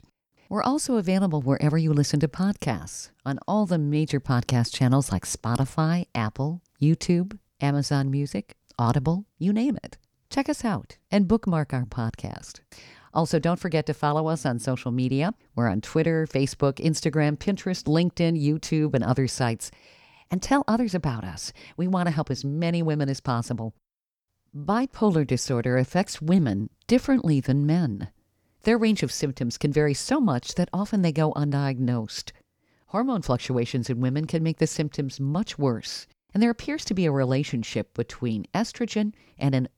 we're also available wherever you listen to podcasts on all the major podcast channels like spotify apple youtube amazon music audible you name it Check us out and bookmark our podcast. Also, don't forget to follow us on social media. We're on Twitter, Facebook, Instagram, Pinterest, LinkedIn, YouTube, and other sites. And tell others about us. We want to help as many women as possible. Bipolar disorder affects women differently than men. Their range of symptoms can vary so much that often they go undiagnosed. Hormone fluctuations in women can make the symptoms much worse. And there appears to be a relationship between estrogen and an